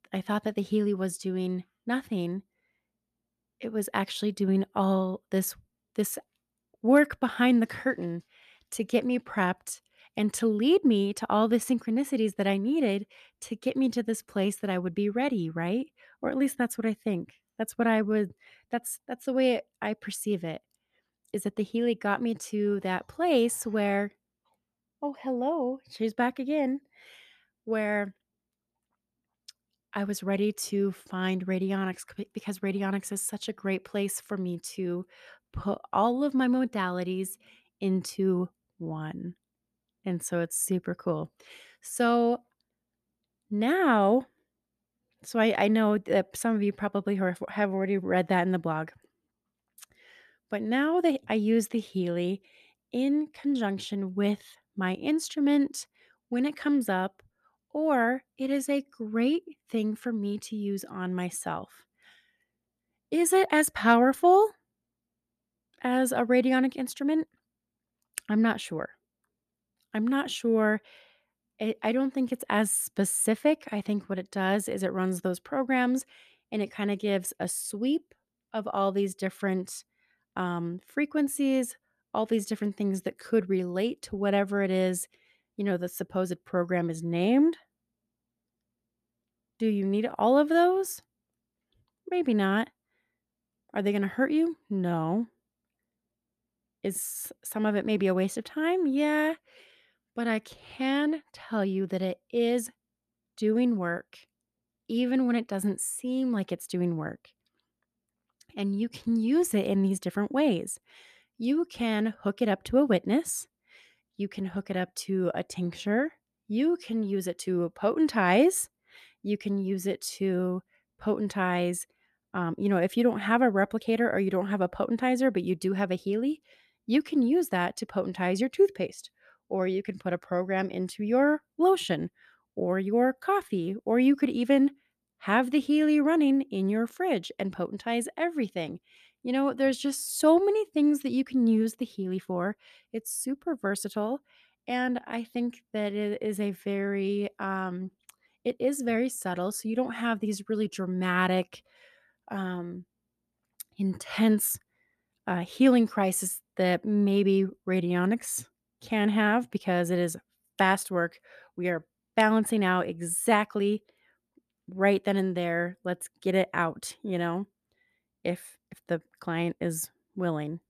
i thought that the healy was doing nothing it was actually doing all this this work behind the curtain to get me prepped and to lead me to all the synchronicities that i needed to get me to this place that i would be ready right or at least that's what i think that's what i would that's that's the way i perceive it is that the healy got me to that place where oh hello she's back again where i was ready to find radionics because radionics is such a great place for me to put all of my modalities into one and so it's super cool so now so, I, I know that some of you probably have already read that in the blog. But now that I use the Healy in conjunction with my instrument when it comes up, or it is a great thing for me to use on myself. Is it as powerful as a radionic instrument? I'm not sure. I'm not sure. I don't think it's as specific. I think what it does is it runs those programs and it kind of gives a sweep of all these different um, frequencies, all these different things that could relate to whatever it is, you know, the supposed program is named. Do you need all of those? Maybe not. Are they going to hurt you? No. Is some of it maybe a waste of time? Yeah. But I can tell you that it is doing work, even when it doesn't seem like it's doing work. And you can use it in these different ways. You can hook it up to a witness. You can hook it up to a tincture. You can use it to potentize. You can use it to potentize. Um, you know, if you don't have a replicator or you don't have a potentizer, but you do have a Healy, you can use that to potentize your toothpaste or you can put a program into your lotion or your coffee or you could even have the healy running in your fridge and potentize everything you know there's just so many things that you can use the healy for it's super versatile and i think that it is a very um, it is very subtle so you don't have these really dramatic um, intense uh, healing crisis that maybe radionics can have because it is fast work we are balancing out exactly right then and there let's get it out you know if if the client is willing